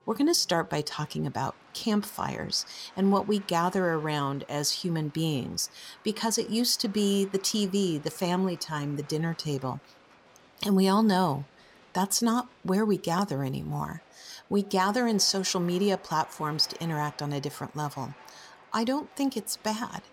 We're going to start by talking about campfires and what we gather around as human beings because it used to be the TV, the family time, the dinner table. And we all know that's not where we gather anymore. We gather in social media platforms to interact on a different level. I don't think it's bad.